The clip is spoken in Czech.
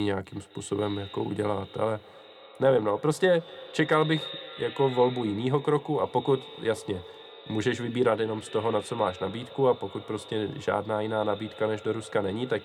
nějakým způsobem jako udělat, ale nevím, no prostě čekal bych jako volbu jinýho kroku a pokud, jasně, můžeš vybírat jenom z toho, na co máš nabídku a pokud prostě žádná jiná nabídka než do Ruska není, tak